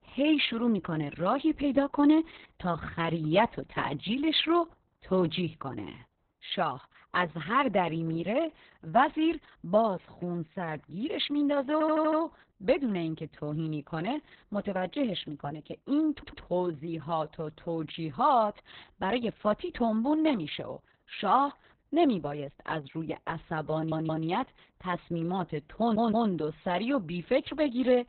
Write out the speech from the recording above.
هی شروع میکنه راهی پیدا کنه تا خریت و تعجیلش رو توجیه کنه. شاه از هر دری میره وزیر باز خون سرد گیرش میندازه و بدون اینکه توهینی کنه متوجهش میکنه که این توضیحات و توجیهات برای فاتی تنبون نمیشه و شاه نمی بایست از روی عصبانیت تصمیمات تند و سری و بیفکر بگیره